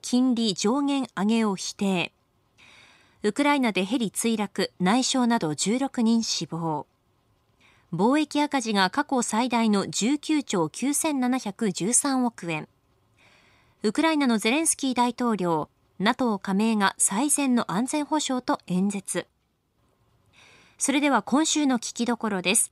金利上限上げを否定ウクライナでヘリ墜落内傷など16人死亡貿易赤字が過去最大の19兆9713億円ウクライナのゼレンスキー大統領 NATO 加盟が最善の安全保障と演説それでは今週の聞きどころです